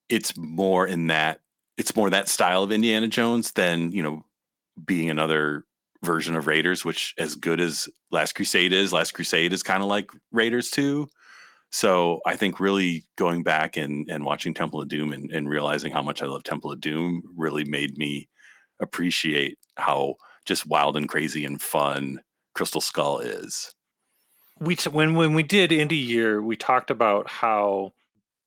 it's more in that it's more that style of indiana jones than you know being another version of raiders which as good as last crusade is last crusade is kind of like raiders too so i think really going back and, and watching temple of doom and, and realizing how much i love temple of doom really made me appreciate how just wild and crazy and fun crystal skull is we t- when when we did indie year we talked about how